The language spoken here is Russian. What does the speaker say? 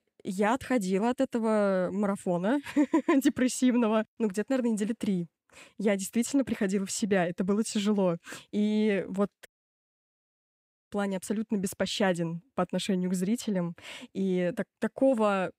я отходила от этого марафона депрессивного, ну, где-то, наверное, недели три я действительно приходила в себя. Это было тяжело. И вот, плане абсолютно беспощаден по отношению к зрителям. И так- такого